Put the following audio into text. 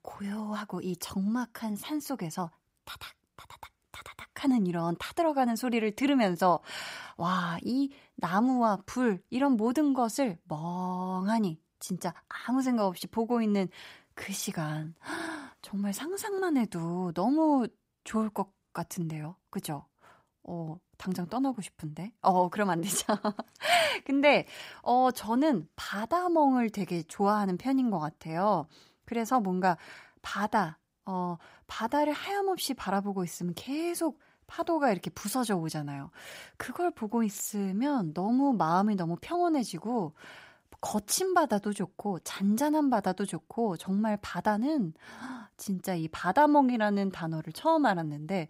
고요하고 이 정막한 산 속에서 타닥 타닥 타닥 타닥하는 이런 타들어가는 소리를 들으면서 와이 나무와 불 이런 모든 것을 멍하니. 진짜 아무 생각 없이 보고 있는 그 시간 정말 상상만 해도 너무 좋을 것 같은데요, 그죠? 어, 당장 떠나고 싶은데? 어 그럼 안 되죠. 근데 어, 저는 바다멍을 되게 좋아하는 편인 것 같아요. 그래서 뭔가 바다, 어, 바다를 하염없이 바라보고 있으면 계속 파도가 이렇게 부서져 오잖아요. 그걸 보고 있으면 너무 마음이 너무 평온해지고. 거친 바다도 좋고, 잔잔한 바다도 좋고, 정말 바다는, 진짜 이 바다멍이라는 단어를 처음 알았는데,